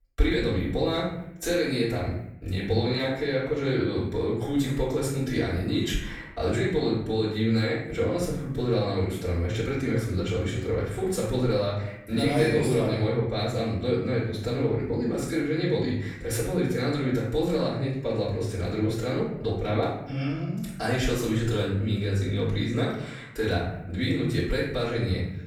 privedomí bola, cerenie tam nebolo nejaké akože kútik poklesnutý ani nič, ale čo mi bolo, bolo, divné, že ona sa furt pozerala na moju stranu. Ešte predtým, ak som začal vyšetrovať, furt sa pozerala niekde no do úrovne stranu. môjho pás, a na jednu stranu, hovorím, boli vás že neboli. Tak sa pozrite na druhý, tak pozrela hneď padla proste na druhú stranu, doprava mm. a išiel som vyšetrovať m- mingazíny príznak, teda dvihnutie, predpaženie